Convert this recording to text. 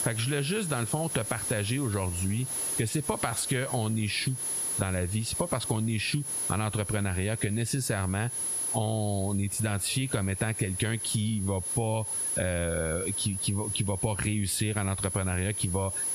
Fait que je voulais juste dans le fond te partager aujourd'hui que c'est pas parce qu'on échoue dans la vie, c'est pas parce qu'on échoue en entrepreneuriat que nécessairement on est identifié comme étant quelqu'un qui va pas euh, qui, qui, va, qui va pas réussir en entrepreneuriat, qui va